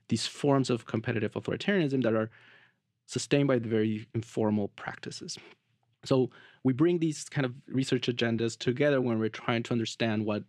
these forms of competitive authoritarianism that are sustained by the very informal practices. So we bring these kind of research agendas together when we're trying to understand what